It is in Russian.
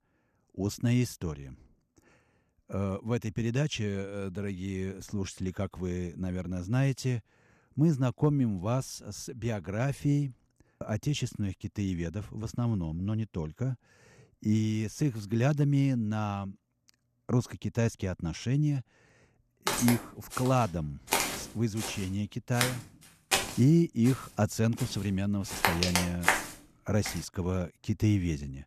Устная история». В этой передаче, дорогие слушатели, как вы, наверное, знаете, мы знакомим вас с биографией отечественных китаеведов в основном, но не только, и с их взглядами на русско-китайские отношения – их вкладом в изучение Китая и их оценку современного состояния российского китаеведения.